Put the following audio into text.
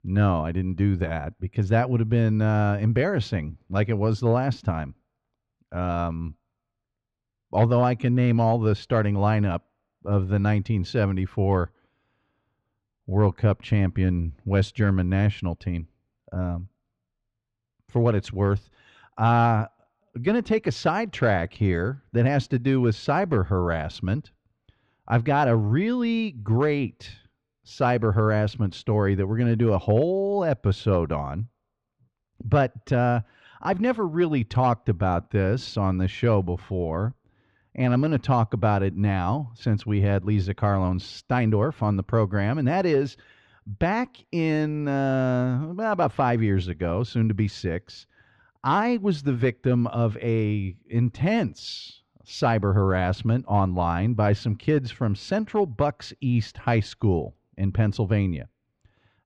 No, I didn't do that because that would have been uh, embarrassing like it was the last time. Um, although I can name all the starting lineup of the 1974. World Cup champion, West German national team, um, for what it's worth. I'm going to take a sidetrack here that has to do with cyber harassment. I've got a really great cyber harassment story that we're going to do a whole episode on, but uh, I've never really talked about this on the show before. And I'm going to talk about it now since we had Lisa Carlone Steindorf on the program. And that is back in uh, about five years ago, soon to be six, I was the victim of a intense cyber harassment online by some kids from Central Bucks East High School in Pennsylvania.